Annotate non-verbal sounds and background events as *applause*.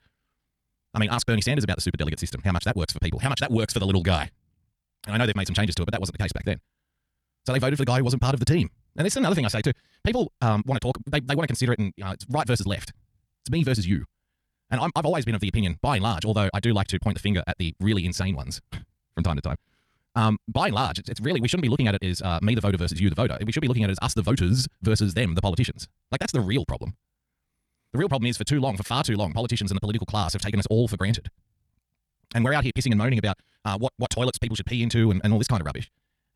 I mean, ask Bernie Sanders about the super delegate system. How much that works for people? How much that works for the little guy? And I know they've made some changes to it, but that wasn't the case back then. So they voted for the guy who wasn't part of the team and there's another thing i say too. people um, want to talk, they, they want to consider it and you know, it's right versus left. it's me versus you. and I'm, i've always been of the opinion, by and large, although i do like to point the finger at the really insane ones *laughs* from time to time, um, by and large, it's, it's really we shouldn't be looking at it as uh, me, the voter, versus you, the voter. we should be looking at it as us, the voters, versus them, the politicians like that's the real problem the real problem is for too long for far too long politicians and the political class have taken us all for granted and we're out here pissing and moaning about uh, what what toilets people should pee into and, and all this kind of rubbish